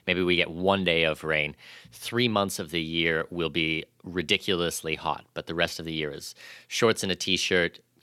Maybe we get one day of rain. Three months of the year will be ridiculously hot, but the rest of the year is shorts and a t shirt,